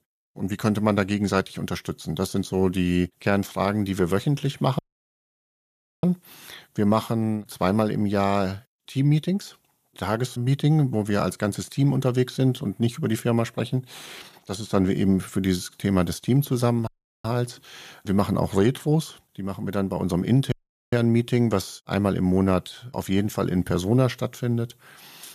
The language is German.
und wie könnte man da gegenseitig unterstützen. Das sind so die Kernfragen, die wir wöchentlich machen. Wir machen zweimal im Jahr Team-Meetings, Tages-Meeting, wo wir als ganzes Team unterwegs sind und nicht über die Firma sprechen. Das ist dann eben für dieses Thema des Teamzusammenhalts. Wir machen auch Retros, die machen wir dann bei unserem internen Meeting, was einmal im Monat auf jeden Fall in Persona stattfindet